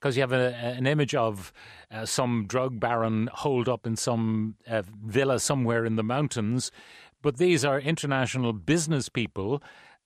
you have a, a, an image of uh, some drug baron holed up in some uh, villa somewhere in the mountains. But these are international business people,